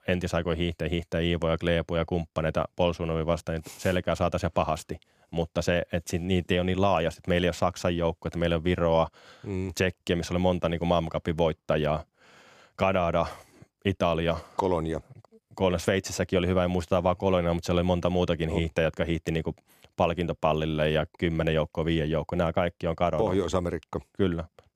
entisaikoin hiihteä, hiihteä, iivoja, kleepuja, kumppaneita, polsuunovi vastaan, niin selkää saataisiin pahasti. Mutta se, että niitä ei ole niin laajasti, meillä on ole Saksan joukko, että meillä on Viroa, mm. Tsekkiä, missä oli monta niin maailmankapin voittajaa, Kanada, Italia. Kolonia. Sveitsissäkin oli hyvä, en muistaa vaan kolonia, mutta siellä oli monta muutakin oh. Hiihteä, jotka hiitti niin palkintopallille ja kymmenen joukkoa, viiden joukkoa. Nämä kaikki on kadonnut. Pohjois-Amerikka. Kyllä.